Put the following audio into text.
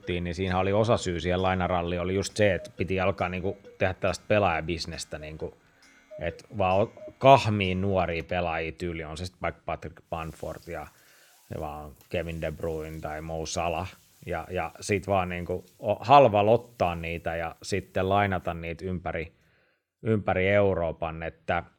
niin siinä oli osa syy siihen lainaralli oli just se, että piti alkaa niin kuin, tehdä tällaista pelaajabisnestä, niin että vaan kahmiin nuoria pelaajia tyyli, on se sitten vaikka Patrick Banford ja, ja vaan Kevin De Bruyne tai Mo Salah. Ja, ja sit vaan niin kuin, halva lottaa niitä ja sitten lainata niitä ympäri, ympäri Euroopan, että